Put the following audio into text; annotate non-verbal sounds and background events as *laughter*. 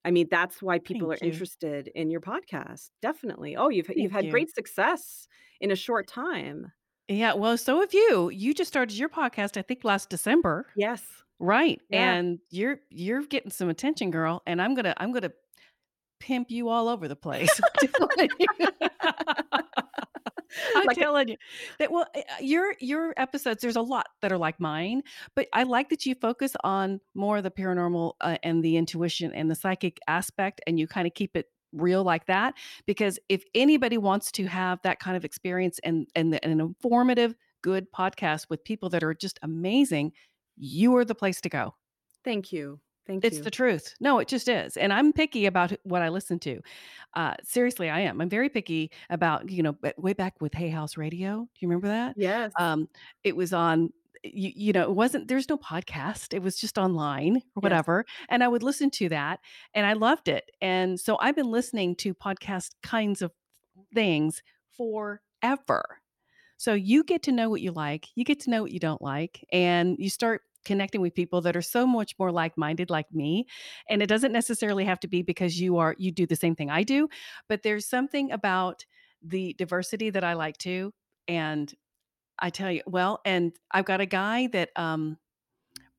I mean, that's why people Thank are you. interested in your podcast, definitely. Oh, you've Thank you've had you. great success in a short time. Yeah. Well, so have you. You just started your podcast, I think, last December. Yes. Right. Yeah. And you're you're getting some attention, girl. And I'm gonna I'm gonna pimp you all over the place. *laughs* *laughs* i'm like telling you that well your your episodes there's a lot that are like mine but i like that you focus on more of the paranormal uh, and the intuition and the psychic aspect and you kind of keep it real like that because if anybody wants to have that kind of experience and and, the, and an informative good podcast with people that are just amazing you are the place to go thank you Thank you. It's the truth. No, it just is, and I'm picky about what I listen to. Uh, seriously, I am. I'm very picky about you know. Way back with Hay House Radio, do you remember that? Yes. Um, it was on. You, you know, it wasn't. There's was no podcast. It was just online or whatever. Yes. And I would listen to that, and I loved it. And so I've been listening to podcast kinds of things forever. So you get to know what you like. You get to know what you don't like, and you start connecting with people that are so much more like-minded like me and it doesn't necessarily have to be because you are you do the same thing i do but there's something about the diversity that i like too and i tell you well and i've got a guy that um